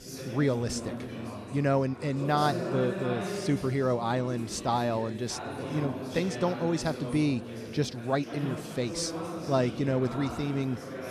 realistic, you know, and, and not the, the superhero island style and just you know, things don't always have to be just right in your face like you know with retheming